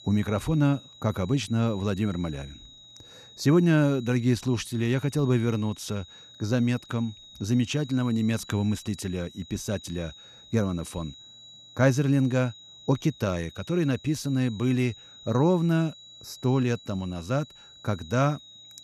У микрофона, как обычно, Владимир Малявин. Сегодня, дорогие слушатели, я хотел бы вернуться к заметкам замечательного немецкого мыслителя и писателя Германа фон Кайзерлинга о Китае, которые написаны были ровно сто лет тому назад, когда